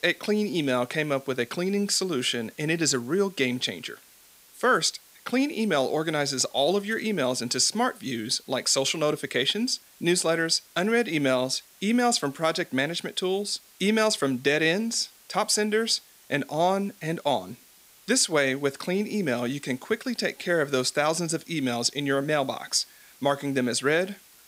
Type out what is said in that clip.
at Clean Email came up with a cleaning solution, and it is a real game changer. First, Clean Email organizes all of your emails into smart views like social notifications, newsletters, unread emails, emails from project management tools, emails from dead ends, top senders, and on and on. This way, with Clean Email, you can quickly take care of those thousands of emails in your mailbox, marking them as read,